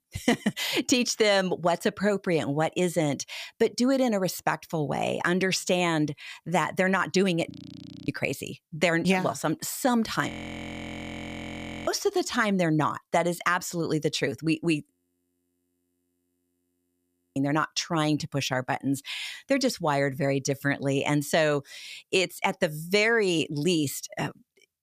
Teach them what's appropriate and what isn't, but do it in a respectful way. Understand that they're not doing it you crazy. They're yeah. well, some, sometimes most of the time they're not. That is absolutely the truth. We we doing. They're not trying to push our buttons. They're just wired very differently, and so it's at the very least. Uh,